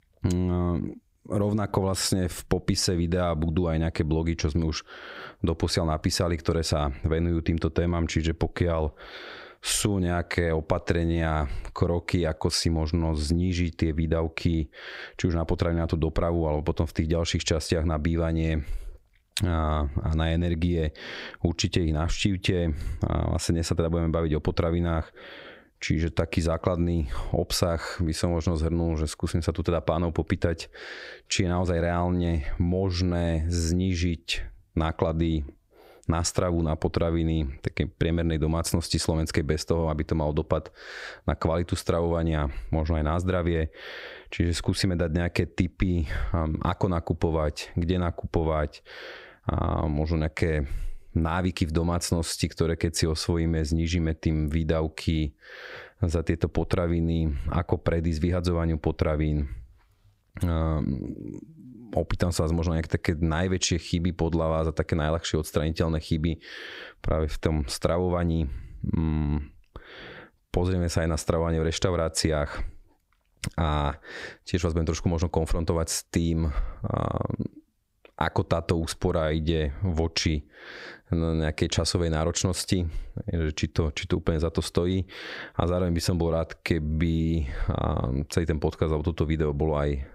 Rovnako vlastne v popise videa budú aj nejaké blogy, čo sme už doposiaľ napísali, ktoré sa venujú týmto témam, čiže pokiaľ sú nejaké opatrenia, kroky, ako si možno znížiť tie výdavky, či už na potraviny na tú dopravu, alebo potom v tých ďalších častiach na bývanie a, a na energie, určite ich navštívte. A vlastne dnes sa teda budeme baviť o potravinách. Čiže taký základný obsah by som možno zhrnul, že skúsim sa tu teda pánov popýtať, či je naozaj reálne možné znižiť náklady na stravu, na potraviny také priemernej domácnosti slovenskej bez toho, aby to malo dopad na kvalitu stravovania, možno aj na zdravie. Čiže skúsime dať nejaké typy, ako nakupovať, kde nakupovať, a možno nejaké návyky v domácnosti, ktoré keď si osvojíme, znižíme tým výdavky za tieto potraviny, ako predísť vyhadzovaniu potravín. Ehm, opýtam sa vás možno nejaké také najväčšie chyby podľa vás a také najľahšie odstraniteľné chyby práve v tom stravovaní. Ehm, pozrieme sa aj na stravovanie v reštauráciách a tiež vás budem trošku možno konfrontovať s tým, a, ako táto úspora ide voči na nejakej časovej náročnosti, či to, či, to, úplne za to stojí. A zároveň by som bol rád, keby celý ten podkaz alebo toto video bolo aj